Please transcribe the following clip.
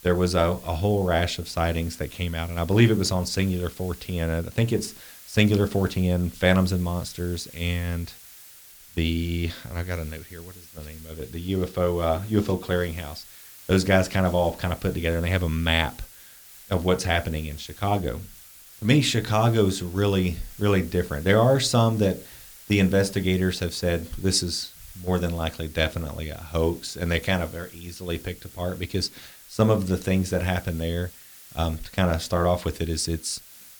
there was a, a whole rash of sightings that came out, and I believe it was on Singular 14. I think it's Singular 14, Phantoms and Monsters, and the and I've got a note here, what is the name of it? The UFO uh, UFO Clearinghouse. Those guys kind of all kind of put together and they have a map of what's happening in Chicago. For me, Chicago's really, really different. There are some that the investigators have said this is more than likely, definitely a hoax, and they kind of are easily picked apart because some of the things that happen there. Um, to kind of start off with, it is it's